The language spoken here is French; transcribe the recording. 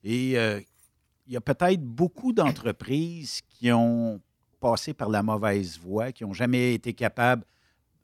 Et il euh, y a peut-être beaucoup d'entreprises qui ont passé par la mauvaise voie, qui ont jamais été capables